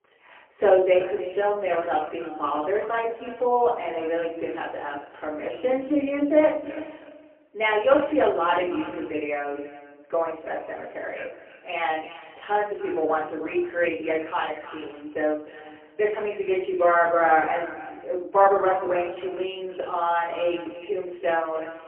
So they could film there without being bothered by people. And they really didn't have to ask permission to use it. Yeah. Now, you'll see a lot of YouTube videos going to that cemetery. Yep. And tons of people want to recreate the iconic scenes of they're coming to get you, Barbara. And Barbara runs away and she leans on a tombstone.